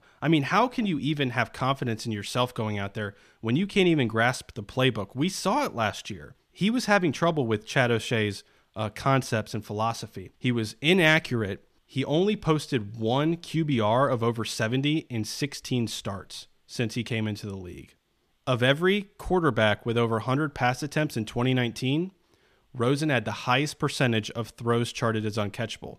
I mean, how can you even have confidence in yourself going out there when you can't even grasp the playbook? We saw it last year. He was having trouble with Chad O'Shea's uh, concepts and philosophy. He was inaccurate. He only posted one QBR of over 70 in 16 starts since he came into the league. Of every quarterback with over 100 pass attempts in 2019, Rosen had the highest percentage of throws charted as uncatchable,